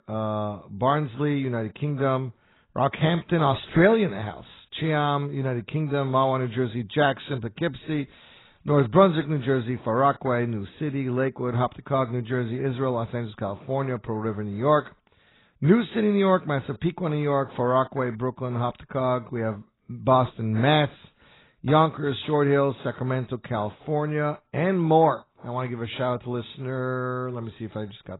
Barnsley, United Kingdom, Rockhampton, Australia in the house, Chiam, United Kingdom, Mahwah, New Jersey, Jackson, Poughkeepsie, North Brunswick, New Jersey, Rockway, New City, Lakewood, Hopticog, New Jersey, Israel, Los Angeles, California, Pearl River, New York, New City, New York, Massapequa, New York, Rockway, Brooklyn, Hopticog, we have Boston, Mass, Yonkers, Short Hills, Sacramento, California, and more i want to give a shout out to listener let me see if i just got